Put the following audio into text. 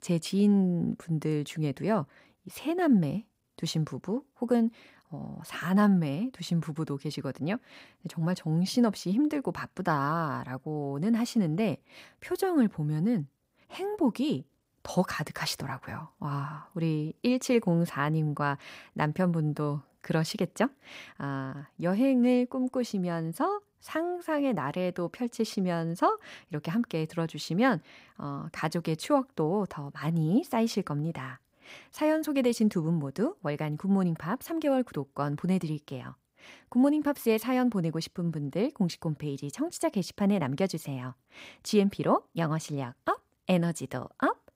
제 지인분들 중에도요, 세남매 두신 부부, 혹은, 어, 사남매 두신 부부도 계시거든요. 정말 정신없이 힘들고 바쁘다라고는 하시는데, 표정을 보면은 행복이 더 가득하시더라고요. 와, 우리 1704님과 남편분도 그러시겠죠? 아 여행을 꿈꾸시면서 상상의 날에도 펼치시면서 이렇게 함께 들어주시면, 어, 가족의 추억도 더 많이 쌓이실 겁니다. 사연 소개되신 두분 모두 월간 굿모닝팝 3개월 구독권 보내드릴게요. 굿모닝팝스에 사연 보내고 싶은 분들 공식 홈페이지 청취자 게시판에 남겨주세요. GMP로 영어 실력 업, 에너지도 업!